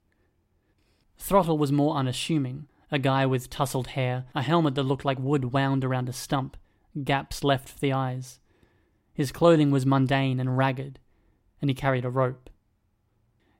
Throttle was more unassuming, a guy with tousled hair, a helmet that looked like wood wound around a stump. Gaps left for the eyes. His clothing was mundane and ragged, and he carried a rope.